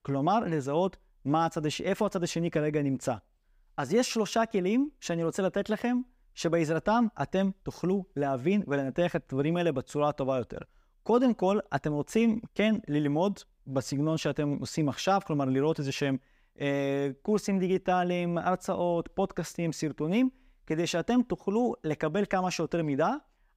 כלומר, לזהות הצד השני, איפה הצד השני כרגע נמצא. אז יש שלושה כלים שאני רוצה לתת לכם, שבעזרתם אתם תוכלו להבין ולנתח את הדברים האלה בצורה הטובה יותר. קודם כל, אתם רוצים כן ללמוד בסגנון שאתם עושים עכשיו, כלומר, לראות איזה שהם... Uh, קורסים דיגיטליים, הרצאות, פודקאסטים, סרטונים, כדי שאתם תוכלו לקבל כמה שיותר מידע.